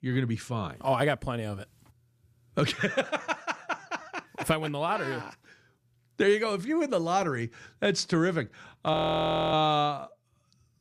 you're gonna be fine oh i got plenty of it okay if i win the lottery yeah. there you go if you win the lottery that's terrific uh